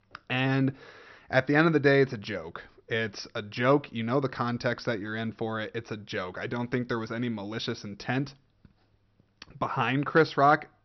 And at the end of the day, it's a joke. It's a joke. You know the context that you're in for it. It's a joke. I don't think there was any malicious intent behind Chris Rock